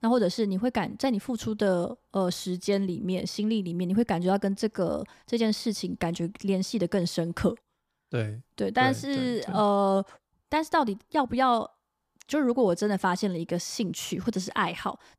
或者是你会感在你付出的呃时间里面、心力里面，你会感觉到跟这个这件事情感觉联系的更深刻。对对，但是呃，但是到底要不要？就如果我真的发现了一个兴趣或者是爱好